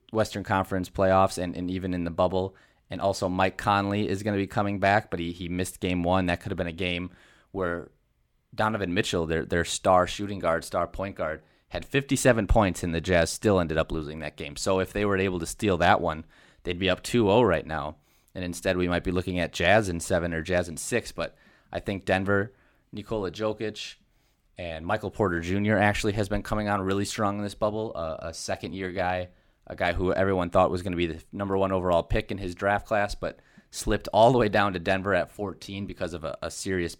Western Conference playoffs and, and even in the bubble. And also, Mike Conley is going to be coming back, but he, he missed game one. That could have been a game where Donovan Mitchell, their, their star shooting guard, star point guard, had 57 points, in the Jazz still ended up losing that game. So, if they were able to steal that one, they'd be up 2 0 right now. And instead, we might be looking at Jazz in seven or Jazz in six. But I think Denver, Nikola Jokic. And Michael Porter Jr. actually has been coming on really strong in this bubble. Uh, a second year guy, a guy who everyone thought was going to be the number one overall pick in his draft class, but slipped all the way down to Denver at 14 because of a, a serious